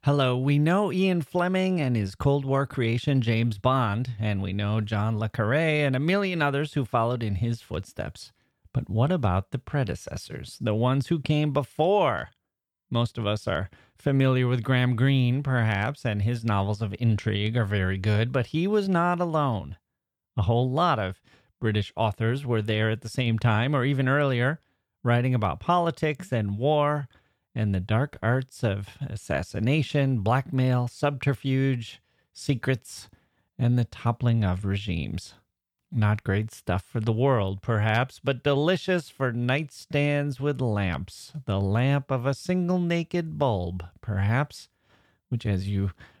Hello, we know Ian Fleming and his Cold War creation, James Bond, and we know John Le Carré and a million others who followed in his footsteps. But what about the predecessors, the ones who came before? Most of us are familiar with Graham Greene, perhaps, and his novels of intrigue are very good, but he was not alone. A whole lot of British authors were there at the same time or even earlier, writing about politics and war and the dark arts of assassination, blackmail, subterfuge, secrets, and the toppling of regimes. Not great stuff for the world, perhaps, but delicious for nightstands with lamps. The lamp of a single naked bulb, perhaps, which as you